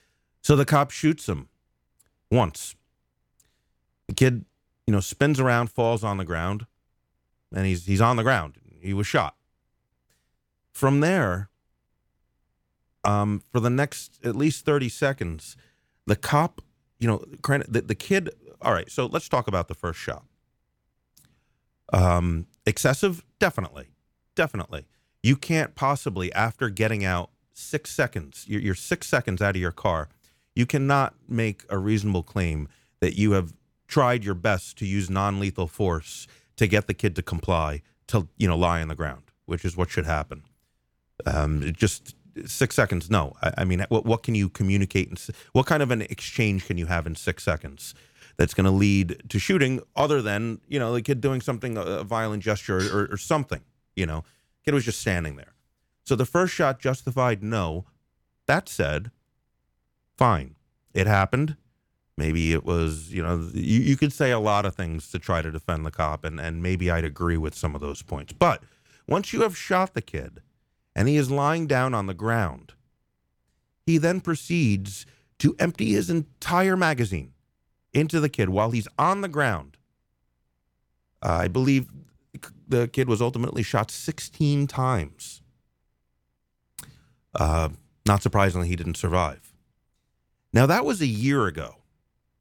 so the cop shoots him once the kid you know spins around falls on the ground and he's he's on the ground he was shot from there um for the next at least 30 seconds the cop you know the, the kid all right, so let's talk about the first shot. Um, excessive? Definitely. Definitely. You can't possibly, after getting out six seconds, you're, you're six seconds out of your car, you cannot make a reasonable claim that you have tried your best to use non lethal force to get the kid to comply, to you know, lie on the ground, which is what should happen. Um, just six seconds, no. I, I mean, what, what can you communicate? In, what kind of an exchange can you have in six seconds? that's going to lead to shooting other than you know the kid doing something a violent gesture or, or, or something you know kid was just standing there so the first shot justified no that said fine it happened maybe it was you know you, you could say a lot of things to try to defend the cop and, and maybe i'd agree with some of those points but once you have shot the kid and he is lying down on the ground he then proceeds to empty his entire magazine into the kid while he's on the ground uh, I believe the kid was ultimately shot 16 times uh not surprisingly he didn't survive now that was a year ago